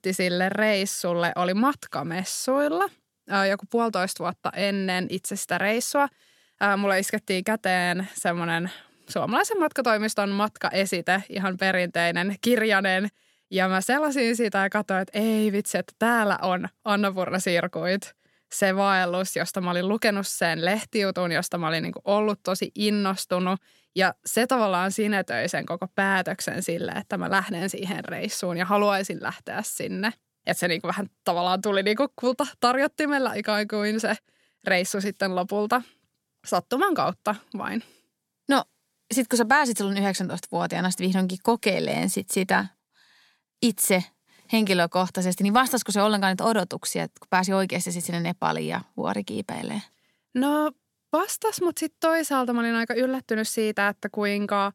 reissulle oli matkamessoilla joku puolitoista vuotta ennen itse sitä reissua. Mulle iskettiin käteen semmoinen suomalaisen matkatoimiston matkaesite, ihan perinteinen kirjanen Ja mä selasin sitä ja katsoin, että ei vitsi, että täällä on Anna Sirkuit, se vaellus, josta mä olin lukenut sen lehtiutun, josta mä olin niin ollut tosi innostunut. Ja se tavallaan sinetöi sen koko päätöksen sille, että mä lähden siihen reissuun ja haluaisin lähteä sinne. ja se niin kuin vähän tavallaan tuli niin kuin kulta tarjottimella ikään kuin se reissu sitten lopulta sattuman kautta vain. No, sit kun sä pääsit silloin 19-vuotiaana, sitten vihdoinkin kokeileen sit sitä itse henkilökohtaisesti, niin vastasiko se ollenkaan niitä odotuksia, että kun pääsi oikeasti sit sinne Nepaliin ja vuori kiipeilee? No, vastas, mutta sitten toisaalta mä olin aika yllättynyt siitä, että kuinka